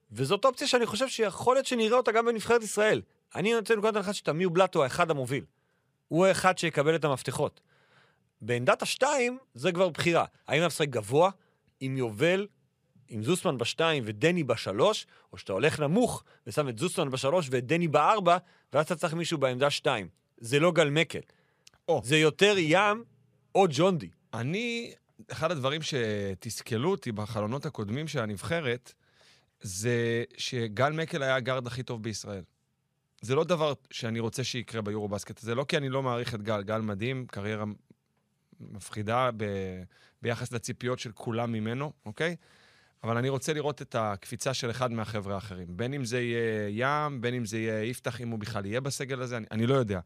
וזאת אופציה שאני חושב שיכול להיות שנראה אותה גם בנבחרת ישראל. אני נותן גם את הנחה שתמיר בלאט הוא האחד המוביל. הוא האחד שיקבל את המפתחות. בעמדת השתיים, זה כבר בחירה. האם אתה גבוה, עם יובל, עם זוסמן בשתיים ודני בשלוש, או שאתה הולך נמוך ושם את זוסמן בשלוש ואת דני בארבע, ואז אתה צריך מישהו בעמדה שתיים. זה לא גל מקל. או. זה יותר ים או ג'ונדי. אני, אחד הדברים שתסכלו אותי בחלונות הקודמים של הנבחרת, זה שגל מקל היה הגארד הכי טוב בישראל. זה לא דבר שאני רוצה שיקרה ביורובסקט הזה, לא כי אני לא מעריך את גל, גל מדהים, קריירה מפחידה ב... ביחס לציפיות של כולם ממנו, אוקיי? אבל אני רוצה לראות את הקפיצה של אחד מהחבר'ה האחרים. בין אם זה יהיה ים, בין אם זה יהיה יפתח, אם הוא בכלל יהיה בסגל הזה, אני, אני לא יודע.